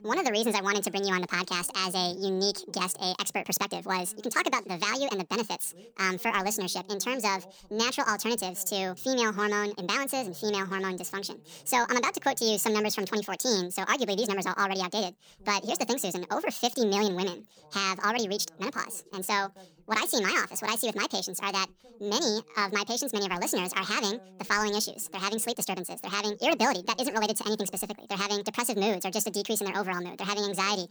one of the reasons i wanted to bring you on the podcast as a unique guest a expert perspective was you can talk about the value and the benefits um, for our listenership in terms of natural alternatives to female hormone imbalances and female hormone dysfunction so i'm about to quote to you some numbers from 2014 so arguably these numbers are already outdated but here's the thing susan over 50 million women have already reached menopause and so what i see in my office what i see with my patients are that Many of my patients, many of our listeners are having the following issues they're having sleep disturbances they're having irritability that isn't related to anything specifically they're having depressive moods or just a decrease in their overall mood they're having anxiety